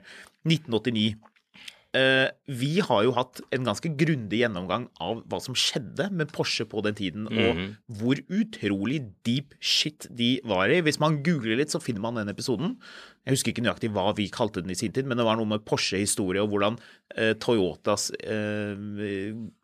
Uh, vi har jo hatt en ganske grundig gjennomgang av hva som skjedde med Porsche på den tiden, mm -hmm. og hvor utrolig deep shit de var i. Hvis man googler litt, så finner man den episoden. Jeg husker ikke nøyaktig hva vi kalte den i sin tid, men det var noe med Porsche-historie og hvordan uh, Toyotas